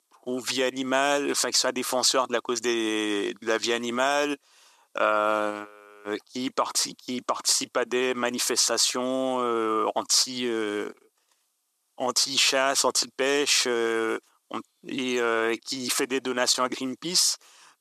ou vie animale, enfin qui soit défenseur de la cause des, de la vie animale, euh, qui, part, qui participe à des manifestations euh, anti euh, anti chasse, anti pêche, euh, et euh, qui fait des donations à Greenpeace. Euh,